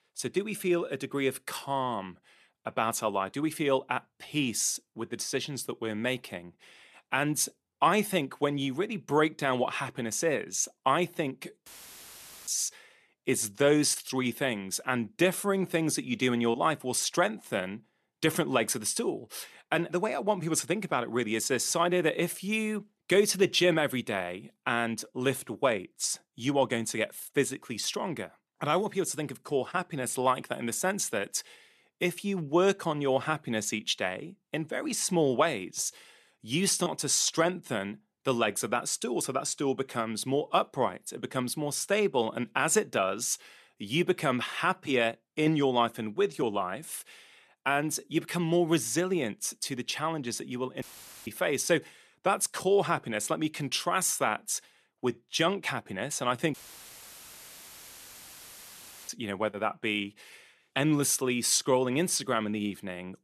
So, do we feel a degree of calm about our life? Do we feel at peace with the decisions that we're making? And I think when you really break down what happiness is, I think happiness is those three things. And differing things that you do in your life will strengthen. Different legs of the stool. And the way I want people to think about it really is this so idea that if you go to the gym every day and lift weights, you are going to get physically stronger. And I want people to think of core happiness like that in the sense that if you work on your happiness each day in very small ways, you start to strengthen the legs of that stool. So that stool becomes more upright, it becomes more stable. And as it does, you become happier in your life and with your life and you become more resilient to the challenges that you will inevitably face. So that's core happiness. Let me contrast that with junk happiness and I think you know, whether that be endlessly scrolling Instagram in the evening